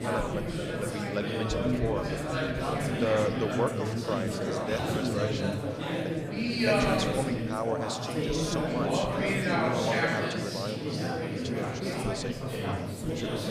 kind of like like like we, like you mentioned before the the work of Christ his death and resurrection like that transforming power has changed us so much that we no longer have to rely on those things, but we chose truth for the sake of of truth,